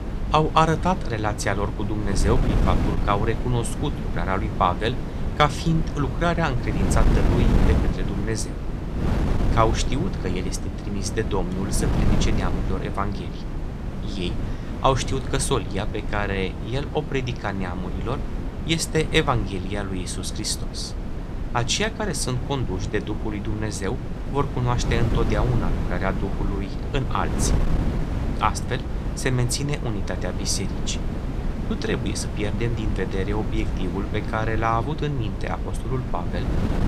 au arătat relația lor cu Dumnezeu prin faptul că au recunoscut lucrarea lui Pavel ca fiind lucrarea încredințată lui de către Dumnezeu. Că au știut că El este trimis de Domnul să predice neamurilor Evanghelia. Ei au știut că Solia pe care El o predica neamurilor este Evanghelia lui Isus Hristos. Aceia care sunt conduși de Duhului Dumnezeu vor cunoaște întotdeauna lucrarea Duhului în alții. Astfel se menține unitatea Bisericii. Nu trebuie să pierdem din vedere obiectivul pe care l-a avut în minte apostolul Pavel